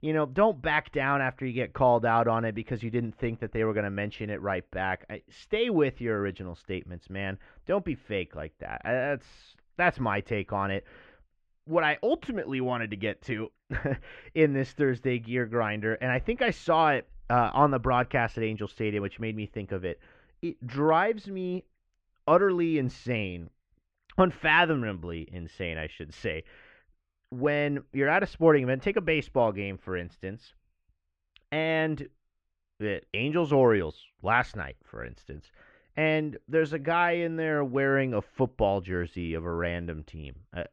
you know don't back down after you get called out on it because you didn't think that they were gonna mention it right back I, stay with your original statements man don't be fake like that that's that's my take on it what i ultimately wanted to get to in this Thursday gear grinder. And I think I saw it uh, on the broadcast at Angel Stadium, which made me think of it. It drives me utterly insane, unfathomably insane, I should say. When you're at a sporting event, take a baseball game, for instance, and the Angels Orioles last night, for instance. And there's a guy in there wearing a football jersey of a random team.